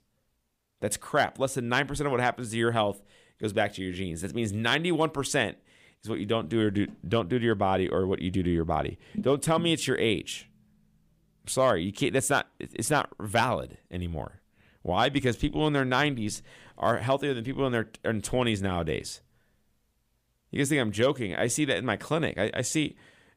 That's crap. Less than 9% of what happens to your health goes back to your genes. That means 91%. What you don't do or do, don't do to your body, or what you do to your body, don't tell me it's your age. I'm sorry, you can That's not. It's not valid anymore. Why? Because people in their 90s are healthier than people in their, in their 20s nowadays. You guys think I'm joking? I see that in my clinic. I, I see